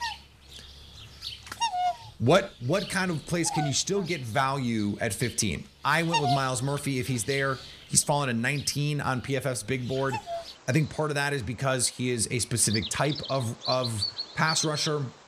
what what kind of place can you still get value at 15? I went with Miles Murphy if he's there. He's fallen to 19 on PFF's big board. I think part of that is because he is a specific type of of pass rusher.